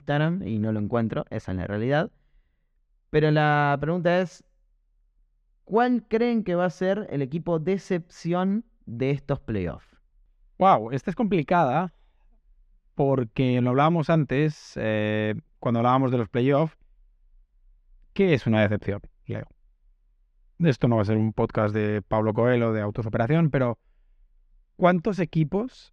y no lo encuentro esa es la realidad. Pero la pregunta es cuál creen que va a ser el equipo decepción de estos playoffs. Wow, esta es complicada. Porque lo hablábamos antes, eh, cuando hablábamos de los playoffs, ¿qué es una decepción? Leo? Esto no va a ser un podcast de Pablo Coelho de Autos Operación, pero ¿cuántos equipos